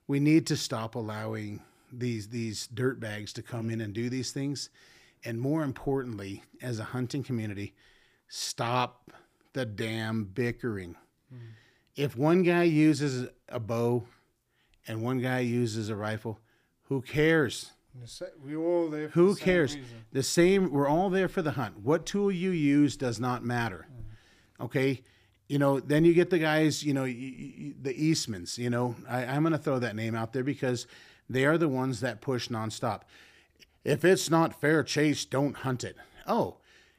we need to stop allowing these, these dirt bags to come in and do these things. And more importantly, as a hunting community. Stop the damn bickering. Mm-hmm. If one guy uses a bow and one guy uses a rifle, who cares? We all there. Who for the cares? Same the same. We're all there for the hunt. What tool you use does not matter. Mm-hmm. Okay. You know, then you get the guys, you know, the Eastmans, you know, I, I'm going to throw that name out there because they are the ones that push nonstop. If it's not fair chase, don't hunt it. Oh.